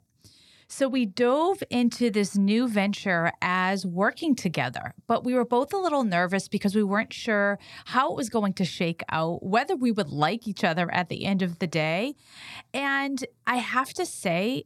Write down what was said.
So we dove into this new venture as working together, but we were both a little nervous because we weren't sure how it was going to shake out, whether we would like each other at the end of the day. And I have to say,